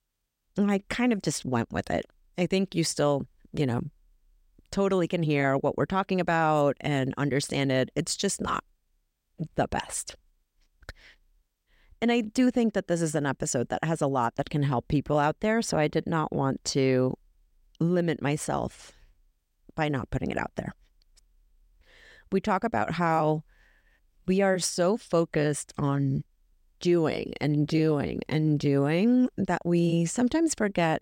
i kind of just went with it i think you still you know Totally can hear what we're talking about and understand it. It's just not the best. And I do think that this is an episode that has a lot that can help people out there. So I did not want to limit myself by not putting it out there. We talk about how we are so focused on doing and doing and doing that we sometimes forget